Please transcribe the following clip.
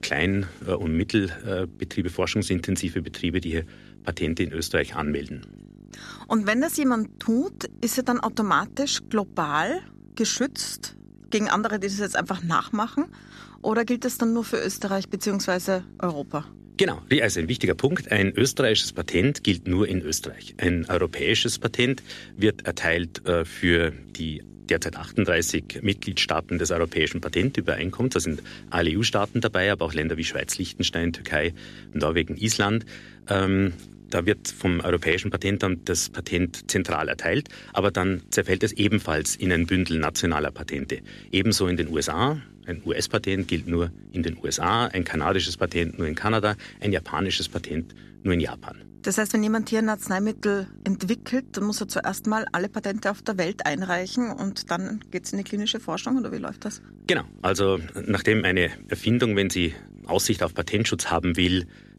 Klein- und Mittelbetriebe, forschungsintensive Betriebe, die hier Patente in Österreich anmelden. Und wenn das jemand tut, ist er dann automatisch global geschützt gegen andere, die das jetzt einfach nachmachen? Oder gilt das dann nur für Österreich bzw. Europa? Genau, also ein wichtiger Punkt, ein österreichisches Patent gilt nur in Österreich. Ein europäisches Patent wird erteilt für die derzeit 38 Mitgliedstaaten des Europäischen Patentübereinkommens. Da sind alle EU-Staaten dabei, aber auch Länder wie Schweiz, Liechtenstein, Türkei, Norwegen, Island. Da wird vom Europäischen Patentamt das Patent zentral erteilt, aber dann zerfällt es ebenfalls in ein Bündel nationaler Patente. Ebenso in den USA. Ein US-Patent gilt nur in den USA, ein kanadisches Patent nur in Kanada, ein japanisches Patent nur in Japan. Das heißt, wenn jemand hier ein Arzneimittel entwickelt, dann muss er zuerst mal alle Patente auf der Welt einreichen und dann geht es in die klinische Forschung oder wie läuft das? Genau, also nachdem eine Erfindung, wenn sie Aussicht auf Patentschutz haben will,